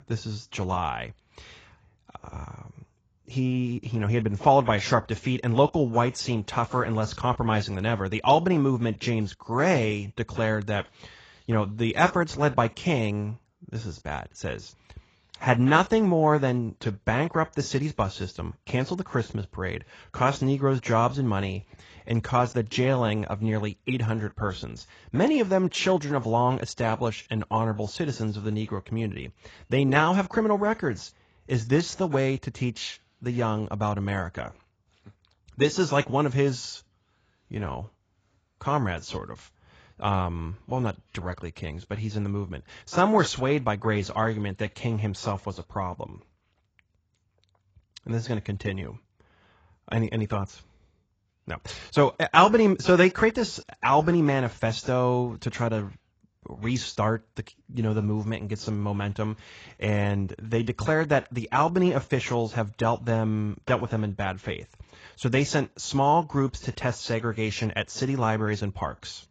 this is july um, he you know he had been followed by a sharp defeat and local whites seemed tougher and less compromising than ever the albany movement james gray declared that you know the efforts led by king this is bad. It says, had nothing more than to bankrupt the city's bus system, cancel the Christmas parade, cost Negroes jobs and money, and cause the jailing of nearly 800 persons, many of them children of long established and honorable citizens of the Negro community. They now have criminal records. Is this the way to teach the young about America? This is like one of his, you know, comrades, sort of. Um, well, not directly Kings, but he 's in the movement. Some were swayed by gray 's argument that King himself was a problem. and this is going to continue any Any thoughts no so Albany so they create this Albany manifesto to try to restart the you know the movement and get some momentum and they declared that the Albany officials have dealt them dealt with them in bad faith. so they sent small groups to test segregation at city libraries and parks.